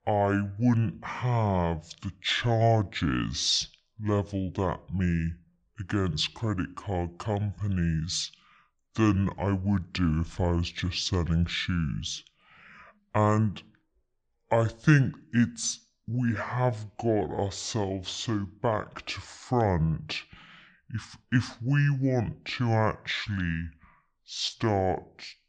I wouldn't have the charges leveled at me against credit card companies than I would do if I was just selling shoes and I think it's we have got ourselves so back to front. if If we want to actually start